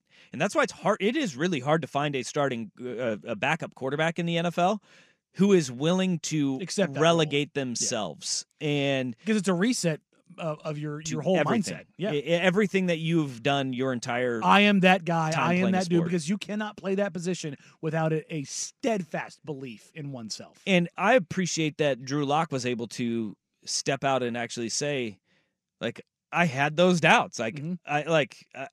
and that's why it's hard. It is really hard to find a starting, uh, a backup quarterback in the NFL who is willing to Except relegate goal. themselves, yeah. and because it's a reset of your your whole everything. mindset. Yeah. Everything that you've done, your entire I am that guy. I am that dude because you cannot play that position without a steadfast belief in oneself. And I appreciate that Drew Locke was able to step out and actually say like I had those doubts. Like mm-hmm. I like